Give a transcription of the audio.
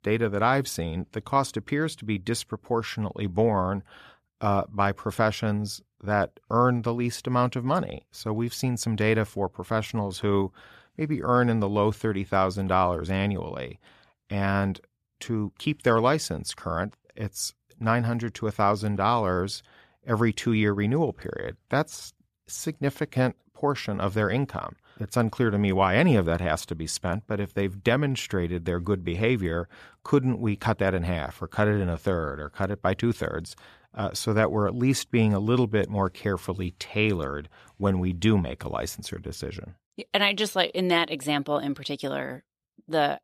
data that i've seen, the cost appears to be disproportionately borne uh, by professions that earn the least amount of money. so we've seen some data for professionals who, Maybe earn in the low $30,000 annually. And to keep their license current, it's $900 to $1,000 every two year renewal period. That's a significant portion of their income. It's unclear to me why any of that has to be spent, but if they've demonstrated their good behavior, couldn't we cut that in half or cut it in a third or cut it by two thirds uh, so that we're at least being a little bit more carefully tailored when we do make a licensor decision? and i just like in that example in particular the